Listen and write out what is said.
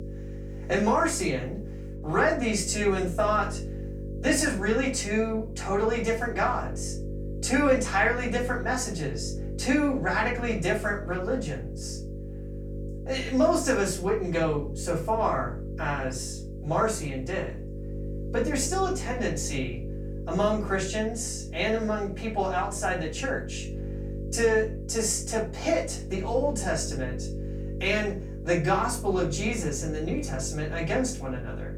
And Marcion read these two and thought, this is really two totally different gods, two entirely different messages, two radically different religions. Most of us wouldn't go so far as Marcion did, but there's still a tendency among Christians and among people outside the church to, to, to pit the Old Testament and the gospel of Jesus in the New Testament against one another,